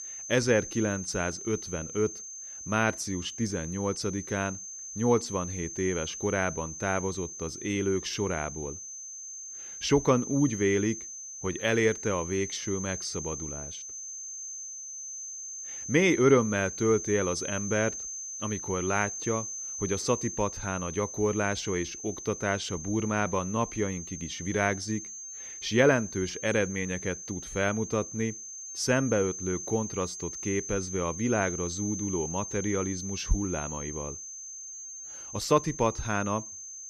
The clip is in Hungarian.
1955. március 18-án, 87 éves korában távozott az élők sorából. Sokan úgy vélik, hogy elérte a végső megszabadulást. Mély örömmel töltél el az embert, amikor látja, hogy a szatipathán a gyakorlása és oktatása burmában napjainkig is virágzik, s jelentős eredményeket tud felmutatni, szembeötlő kontrasztot képezve a világra zúduló materializmus hullámaival. A szatipathána